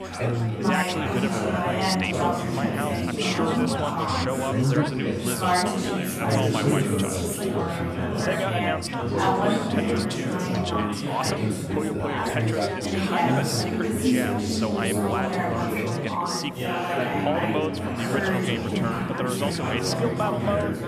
is actually a bit of a recurring staple in my house i'm sure this one will show up there's a new lizzo song in there and that's all my wife and child need to know sega announced puyo puyo tetris 2 which is awesome puyo puyo tetris is kind of a secret gem so i am glad to learn it is getting a sequel all the modes from the original game return but there is also a skill battle mode